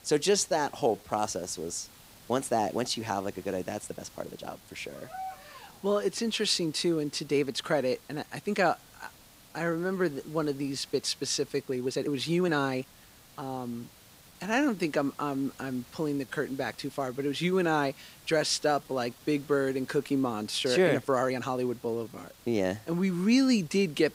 So, just that whole process was once that, once you have like a good idea, that's the best part of the job for sure. Well, it's interesting too, and to David's credit, and I think I, I remember that one of these bits specifically was that it was you and I, um, and I don't think I'm I'm I'm pulling the curtain back too far, but it was you and I dressed up like Big Bird and Cookie Monster sure. in a Ferrari on Hollywood Boulevard. Yeah. And we really did get